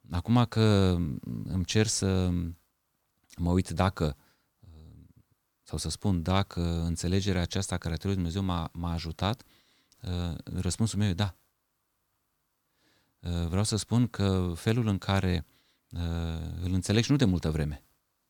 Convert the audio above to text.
Acum că îmi cer să mă uit dacă sau să spun dacă înțelegerea aceasta care a trebuit Dumnezeu m-a, m-a ajutat, răspunsul meu e da. Vreau să spun că felul în care îl înțelegi nu de multă vreme,